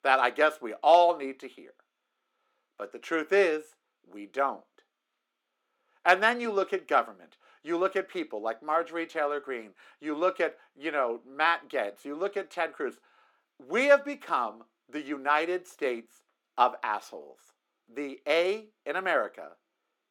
that I guess we all need to hear. But the truth is, we don't. And then you look at government. You look at people like Marjorie Taylor Greene. You look at, you know, Matt Getz. You look at Ted Cruz. We have become the United States of assholes. The A in America